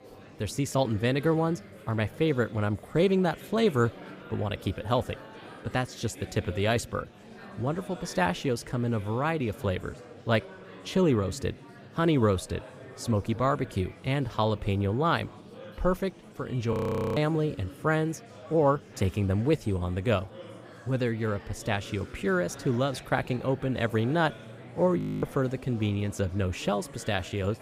Their sea salt and vinegar ones are my favorite when I'm craving that flavor, but want to keep it healthy. But that's just the tip of the iceberg. Wonderful pistachios come in a variety of flavors, like chili roasted, honey roasted, smoky barbecue, and jalapeno lime, perfect for enjoying family and friends or taking them with you on the go. Whether you're a pistachio purist who loves cracking open every nut, or prefer the convenience of no shells pistachios,